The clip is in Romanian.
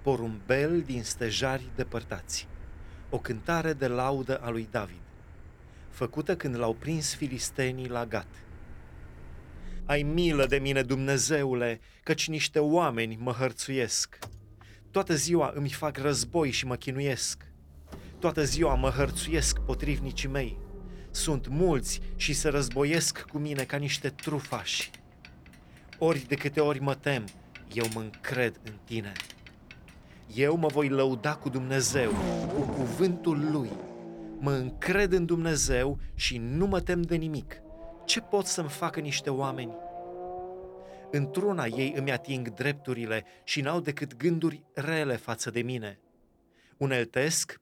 porumbel din stejarii depărtați O cântare de laudă a lui David făcută când l-au prins filistenii la Gat Ai milă de mine, Dumnezeule, căci niște oameni mă hărțuiesc Toată ziua îmi fac război și mă chinuiesc Toată ziua mă hărțuiesc potrivnicii mei sunt mulți, și se războiesc cu mine ca niște trufași. Ori de câte ori mă tem, eu mă încred în tine. Eu mă voi lăuda cu Dumnezeu, cu cuvântul lui. Mă încred în Dumnezeu și nu mă tem de nimic. Ce pot să-mi facă niște oameni? Într-una, ei îmi ating drepturile și n-au decât gânduri rele față de mine uneltesc,